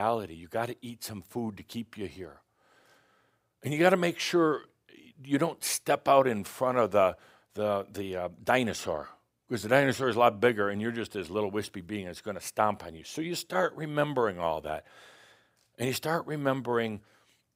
You got to eat some food to keep you here. And you got to make sure you don't step out in front of the, the, the uh, dinosaur, because the dinosaur is a lot bigger and you're just this little wispy being that's going to stomp on you. So you start remembering all that. And you start remembering